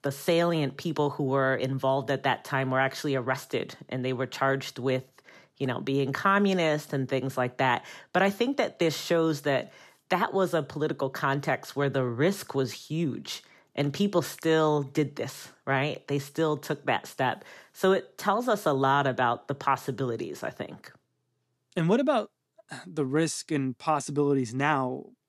the salient people who were involved at that time were actually arrested and they were charged with you know being communist and things like that but i think that this shows that that was a political context where the risk was huge and people still did this, right? They still took that step. So it tells us a lot about the possibilities, I think. And what about the risk and possibilities now,